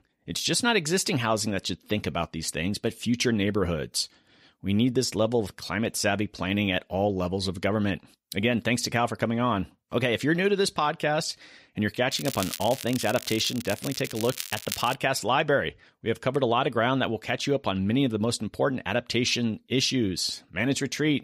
It's just not existing housing that should think about these things, but future neighborhoods. We need this level of climate savvy planning at all levels of government. Again, thanks to Cal for coming on. Okay. If you're new to this podcast and you're catching up on all things adaptation, definitely take a look at the podcast library. We have covered a lot of ground that will catch you up on many of the most important adaptation issues, managed retreat,